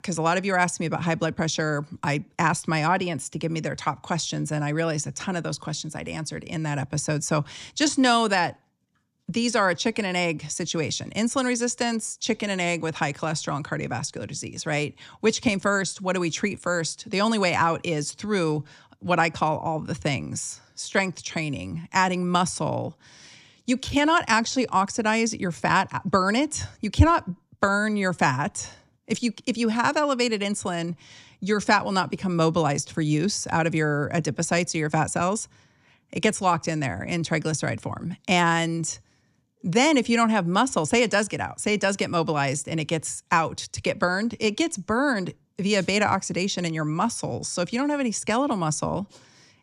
a lot of you are asking me about high blood pressure, I asked my audience to give me their top questions, and I realized a ton of those questions I'd answered in that episode. So just know that these are a chicken and egg situation insulin resistance, chicken and egg with high cholesterol and cardiovascular disease, right? Which came first? What do we treat first? The only way out is through what I call all the things strength training, adding muscle. You cannot actually oxidize your fat, burn it. You cannot burn your fat. If you if you have elevated insulin, your fat will not become mobilized for use out of your adipocytes or your fat cells. It gets locked in there in triglyceride form. And then if you don't have muscle, say it does get out. Say it does get mobilized and it gets out to get burned. It gets burned via beta oxidation in your muscles. So if you don't have any skeletal muscle